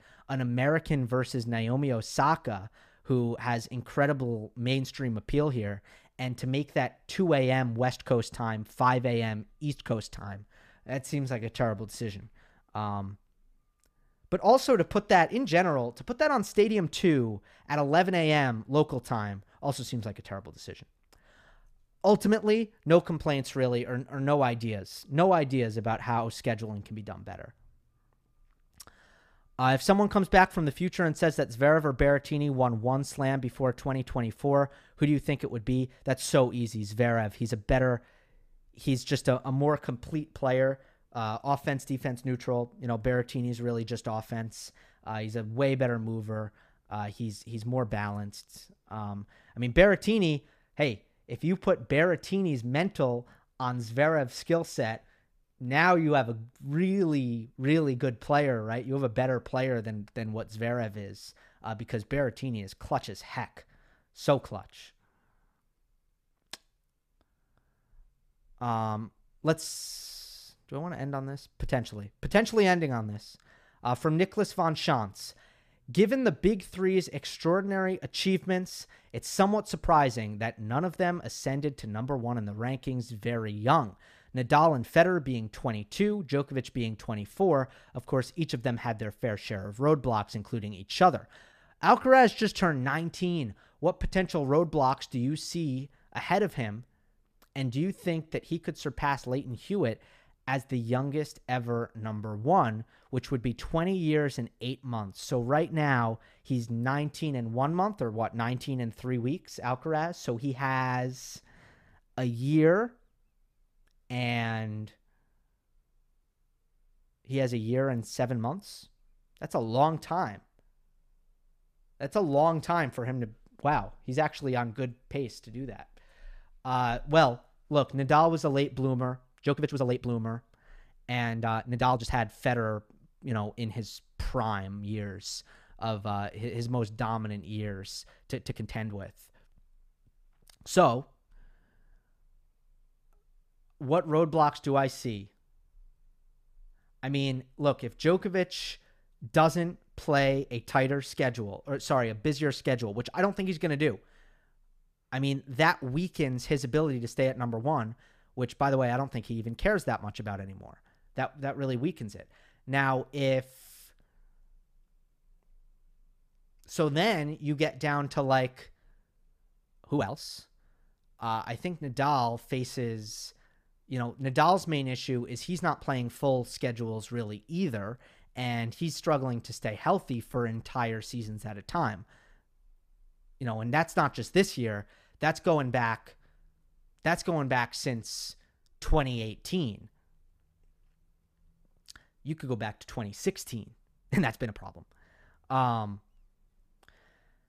an American versus Naomi Osaka, who has incredible mainstream appeal here. And to make that 2 a.m. West Coast time, 5 a.m. East Coast time, that seems like a terrible decision. Um, but also to put that in general, to put that on Stadium 2 at 11 a.m. local time also seems like a terrible decision. Ultimately, no complaints, really, or, or no ideas. No ideas about how scheduling can be done better. Uh, if someone comes back from the future and says that Zverev or Berrettini won one slam before 2024, who do you think it would be? That's so easy. Zverev, he's a better... He's just a, a more complete player. Uh, offense, defense neutral. You know, Berrettini's really just offense. Uh, he's a way better mover. Uh, he's, he's more balanced. Um, I mean, Berrettini, hey... If you put Berrettini's mental on Zverev's skill set, now you have a really, really good player, right? You have a better player than than what Zverev is, uh, because Berrettini is clutch as heck, so clutch. Um, let's do. I want to end on this potentially. Potentially ending on this, uh, from Nicholas von Schantz. Given the big three's extraordinary achievements, it's somewhat surprising that none of them ascended to number one in the rankings very young. Nadal and Federer being 22, Djokovic being 24. Of course, each of them had their fair share of roadblocks, including each other. Alcaraz just turned 19. What potential roadblocks do you see ahead of him? And do you think that he could surpass Leighton Hewitt? As the youngest ever number one, which would be 20 years and eight months. So right now, he's 19 and one month or what, 19 and three weeks, Alcaraz. So he has a year and he has a year and seven months. That's a long time. That's a long time for him to, wow, he's actually on good pace to do that. Uh, well, look, Nadal was a late bloomer. Djokovic was a late bloomer, and uh, Nadal just had Federer, you know, in his prime years of uh, his most dominant years to to contend with. So, what roadblocks do I see? I mean, look, if Djokovic doesn't play a tighter schedule, or sorry, a busier schedule, which I don't think he's going to do, I mean that weakens his ability to stay at number one. Which, by the way, I don't think he even cares that much about anymore. That that really weakens it. Now, if so, then you get down to like who else? Uh, I think Nadal faces. You know, Nadal's main issue is he's not playing full schedules really either, and he's struggling to stay healthy for entire seasons at a time. You know, and that's not just this year. That's going back. That's going back since 2018. You could go back to 2016, and that's been a problem. Um,